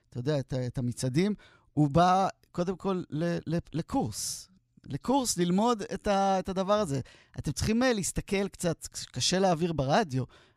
יודע, את, את המצעדים, הוא בא קודם כל ל, ל, לקורס, לקורס ללמוד את, ה, את הדבר הזה. אתם צריכים להסתכל קצת, קשה להעביר ברדיו,